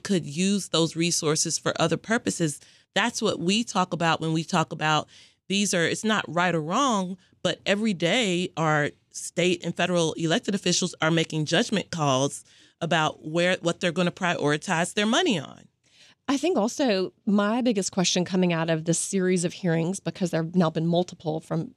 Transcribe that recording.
could use those resources for other purposes that's what we talk about when we talk about these are it's not right or wrong but every day our state and federal elected officials are making judgment calls about where what they're going to prioritize their money on i think also my biggest question coming out of this series of hearings because there have now been multiple from